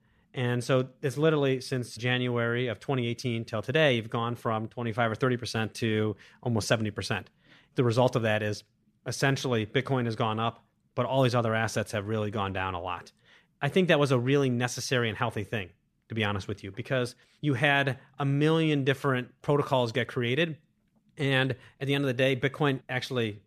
And so it's literally since January of 2018 till today, you've gone from 25 or 30% to almost 70%. The result of that is essentially Bitcoin has gone up, but all these other assets have really gone down a lot. I think that was a really necessary and healthy thing, to be honest with you, because you had a million different protocols get created. And at the end of the day, Bitcoin actually